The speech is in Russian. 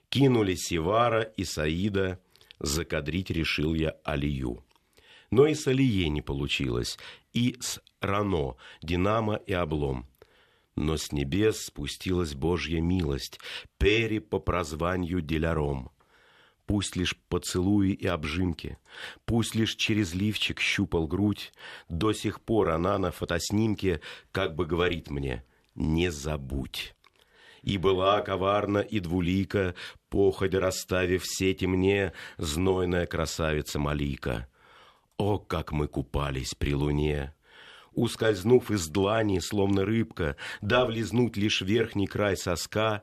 Кинули Сивара и Саида, закадрить решил я Алию». Но и с Алией не получилось, и с Рано, Динамо и Облом. Но с небес спустилась Божья милость, Пере по прозванию Деляром. Пусть лишь поцелуи и обжимки, Пусть лишь через лифчик щупал грудь, До сих пор она на фотоснимке, Как бы говорит мне, не забудь. И была коварна и двулика, Походя расставив все мне, Знойная красавица Малика. О, как мы купались при луне, ускользнув из длани, словно рыбка, да влизнуть лишь верхний край соска,